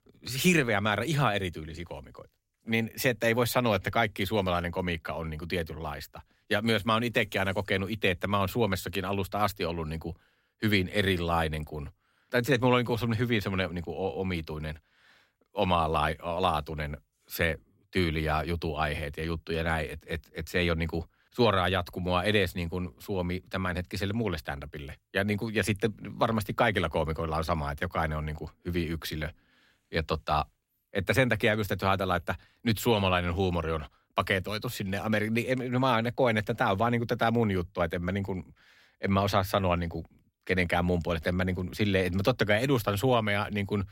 hirveä määrä ihan erityylisiä komikoita, niin se, että ei voi sanoa, että kaikki suomalainen komiikka on niin kuin, tietynlaista. Ja myös mä oon itsekin aina kokenut itse, että mä oon Suomessakin alusta asti ollut niin kuin, hyvin erilainen kuin... Tai se, että mulla on niin kuin, sellainen hyvin semmoinen niin omituinen, omalaatuinen se tyyli ja jutuaiheet ja juttu ja näin, että et, et, et se ei ole... Niin kuin, suoraa jatkumoa edes niin kuin Suomi tämänhetkiselle muulle stand-upille. Ja, niin kuin, ja sitten varmasti kaikilla koomikoilla on sama, että jokainen on niin kuin hyvin yksilö. Ja tota, että sen takia ajatellaan, että nyt suomalainen huumori on paketoitu sinne Amerikkaan. Niin en, en, mä aina koen, että tämä on vaan niin kuin tätä mun juttua, että en mä, niin kuin, en mä osaa sanoa niin kuin kenenkään mun puolesta. En mä niin kuin silleen, että mä totta kai edustan Suomea niin kuin